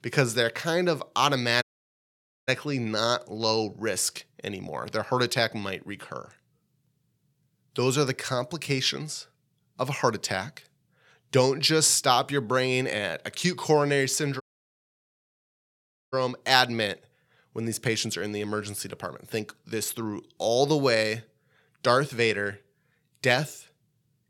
because they're kind of automatically not low risk anymore. Their heart attack might recur. Those are the complications of a heart attack. Don't just stop your brain at acute coronary syndrome, admit when these patients are in the emergency department. Think this through all the way. Darth Vader, death,